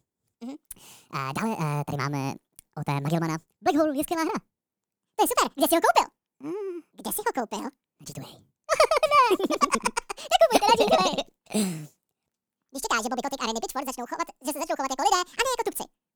Mm-hmm. Uh, dále uh, tady máme o té magilmana. Black Hole je skvělá hra. To je super. Kde jsi ho koupil? Ah. Kde jsi ho koupil? Na g 2 oh, Ne! nekupujte na g 2 když čekáš, že Bobby Kotick a Randy Pitchford začnou chovat, že se začnou chovat jako lidé, a ne jako tubci,